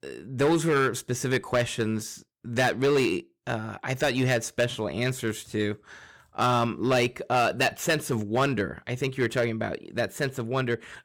those were specific questions that really uh, i thought you had special answers to um, like uh, that sense of wonder i think you were talking about that sense of wonder